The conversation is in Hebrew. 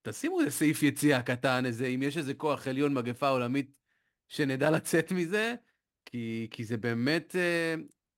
תשימו איזה סעיף יציאה קטן, איזה, אם יש איזה כוח עליון מגפה עולמית, שנדע לצאת מזה, כי, כי זה באמת,